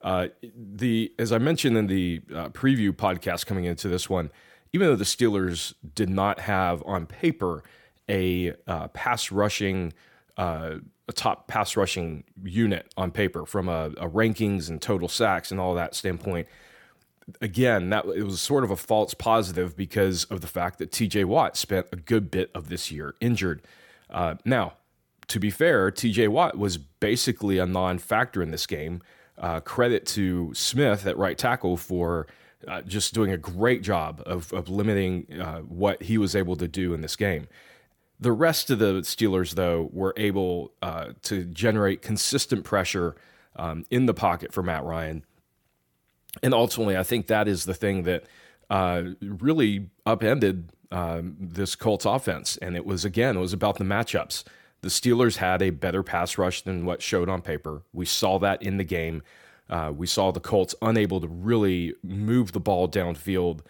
the As I mentioned in the uh, preview podcast coming into this one, even though the Steelers did not have on paper a uh, pass rushing, uh, a top pass rushing unit on paper from a, a rankings and total sacks and all that standpoint. Again, that, it was sort of a false positive because of the fact that TJ Watt spent a good bit of this year injured. Uh, now, to be fair, TJ Watt was basically a non factor in this game. Uh, credit to Smith at right tackle for uh, just doing a great job of, of limiting uh, what he was able to do in this game. The rest of the Steelers, though, were able uh, to generate consistent pressure um, in the pocket for Matt Ryan. And ultimately, I think that is the thing that uh, really upended uh, this Colts offense. And it was again, it was about the matchups. The Steelers had a better pass rush than what showed on paper. We saw that in the game. Uh, we saw the Colts unable to really move the ball downfield